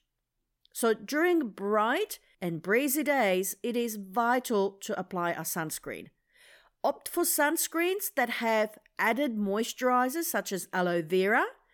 So, during bright and breezy days, it is vital to apply a sunscreen. Opt for sunscreens that have added moisturizers such as aloe vera